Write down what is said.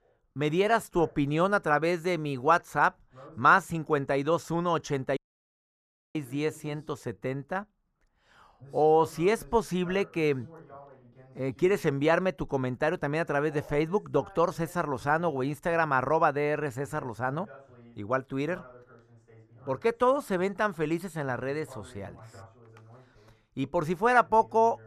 me dieras tu opinión a través de mi WhatsApp más 52 81 6 10 170. o si es posible que eh, quieres enviarme tu comentario también a través de Facebook, doctor César Lozano o Instagram arroba dr César Lozano, igual Twitter, ¿por qué todos se ven tan felices en las redes sociales? Y por si fuera poco,